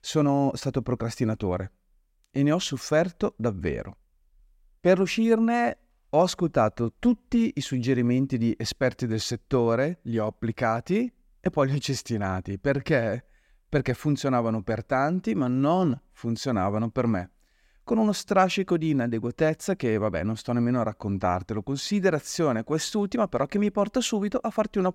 Sono stato procrastinatore e ne ho sofferto davvero. Per uscirne ho ascoltato tutti i suggerimenti di esperti del settore, li ho applicati e poi li ho cestinati. Perché? Perché funzionavano per tanti ma non funzionavano per me con uno strascico di inadeguatezza che, vabbè, non sto nemmeno a raccontartelo, considerazione quest'ultima però che mi porta subito a farti una